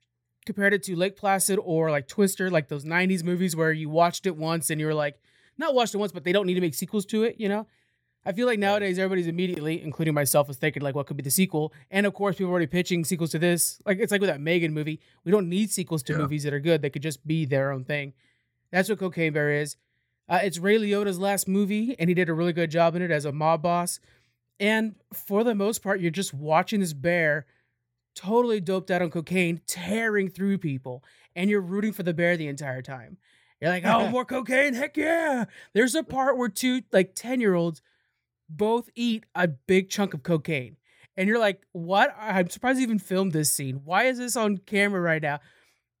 compared it to Lake Placid or like Twister, like those 90s movies where you watched it once and you were like, not watched it once, but they don't need to make sequels to it, you know? I feel like nowadays everybody's immediately, including myself, is thinking, like, what could be the sequel? And of course, people are already pitching sequels to this. Like, it's like with that Megan movie. We don't need sequels to yeah. movies that are good, they could just be their own thing. That's what Cocaine Bear is. Uh, it's Ray Liotta's last movie, and he did a really good job in it as a mob boss. And for the most part, you're just watching this bear totally doped out on cocaine, tearing through people. And you're rooting for the bear the entire time. You're like, oh, yeah. more cocaine. Heck yeah. There's a part where two like 10-year-olds both eat a big chunk of cocaine. And you're like, What? I'm surprised you even filmed this scene. Why is this on camera right